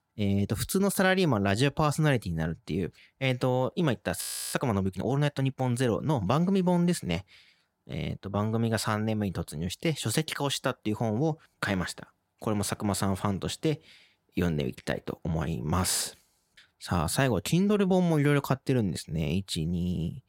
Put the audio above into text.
えっ、ー、と、普通のサラリーマン、ラジオパーソナリティになるっていう、えっ、ー、と、今言った佐久間伸之のオールナイト日本ゼロの番組本ですね。えっ、ー、と、番組が3年目に突入して、書籍化をしたっていう本を買いました。これも佐久間さんファンとして読んでいきたいと思います。さあ、最後、キンドル本もいろいろ買ってるんですね。1